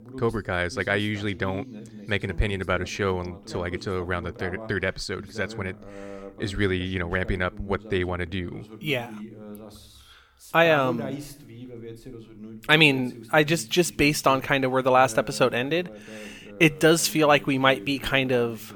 Cobra is Like I usually don't Make an opinion about a show until I get to around the third third episode because that's when it is really you know ramping up what they want to do. Yeah, I um, I mean, I just just based on kind of where the last episode ended, it does feel like we might be kind of